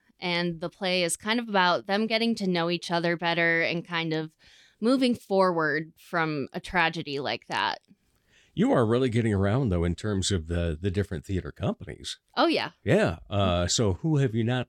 And the play is kind of about them getting to know each other better and kind of moving forward from a tragedy like that. You are really getting around, though, in terms of the the different theater companies. Oh yeah, yeah. Uh, so, who have you not